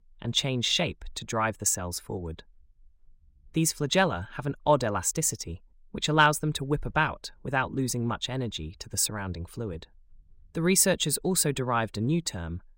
and change shape to drive the cells forward. These flagella have an odd elasticity, which allows them to whip about without losing much energy to the surrounding fluid. The researchers also derived a new term.